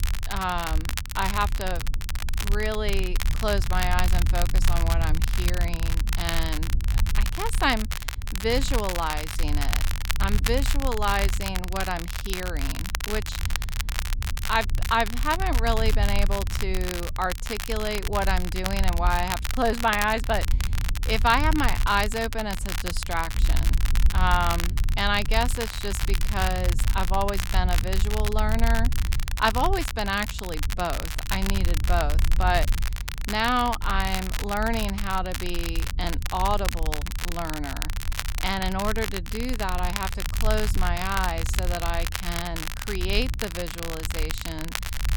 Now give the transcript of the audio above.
i have to really close my eyes and focus on what i'm hearing and i guess i'm visualizing it i'm visualizing what i'm hearing which I've, i i've haven't really been able to articulate what i'm doing and why i have to close my eyes but if i have my eyes open it's a distraction um and I guess it's just because I've always been a visual learner. I've always been actually both. I needed both. But now I'm learning how to be an audible learner. And in order to do that, I have to close my eyes so that I can create the visualization